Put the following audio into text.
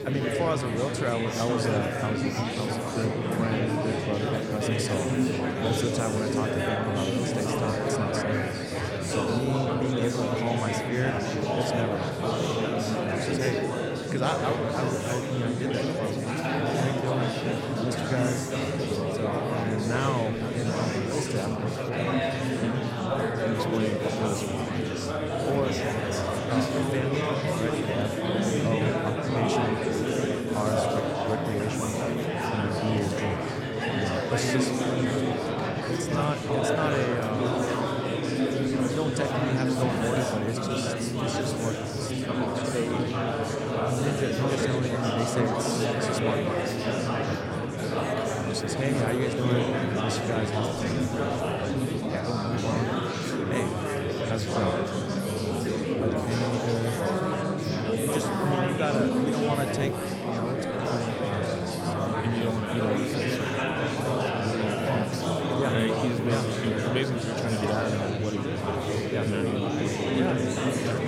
i mean before i was a realtor i was i was a i was a i was a good friend good brother good cousin so most of the time when i talk to family about real estate it's not it's not sales so me being able to call my sphere it's never awkward mm-hmm. you know it's just hey because I I would, I would I mean I did that before I was a realtor like hey how are you doing I missed you guys so and then now I'm in real estate I'm doing Ford now right mm-hmm. and explain what does Ford mean Ford uh, family right for the F O occupation R's rec- recreation and then D is dreams you know it's just it's not it's not a uh, you don't technically have to go in order but it's just it's just more they ninja ninja selling i mean they said it's it's just more comforting to go in order you know it says hey how are you guys doing i miss you guys how's the family right boom move on hey how's your job you know are they paying you good you know you just i mean you gotta you don't want to take notes but you want to do mental notes you know you and don't want to you don't want to say so what are your dreams yeah. Right? You just basically, yeah. basically, what you're trying to get out of them is what are your plans? Yeah. You know what I mean? Like, what are you planning yeah. to do in the future?